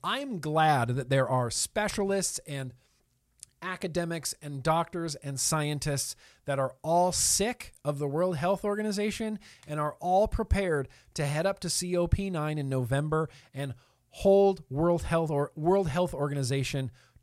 i'm glad that there are specialists and academics and doctors and scientists that are all sick of the world health organization and are all prepared to head up to cop9 in november and hold world health, or world health organization